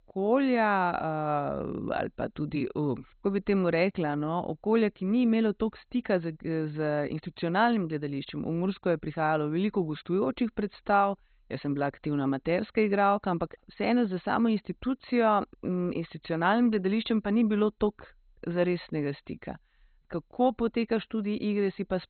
Pa tudi, uh, ko bi temu rekla, no, okolja, ki ni imelo toliko stika z, z institucionalnim gledališčem, v Mursku je prihajalo veliko gostujočih predstav. Jaz sem bila aktivna amaterska igralka, ampak vseeno za samo institucijo in institucionalnim deliščem pa ni bilo tako zaresnega stika. Kako poteka študij igre, si pa